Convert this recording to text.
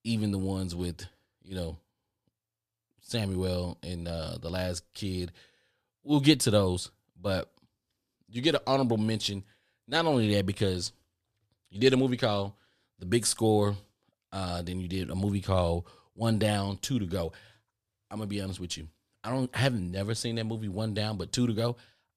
even the ones with you know Samuel and uh, the last kid, we'll get to those. But you get an honorable mention. Not only that, because you did a movie called The Big Score, uh, then you did a movie called One Down, Two to Go. I'm gonna be honest with you. I don't I have never seen that movie One Down, but Two to Go.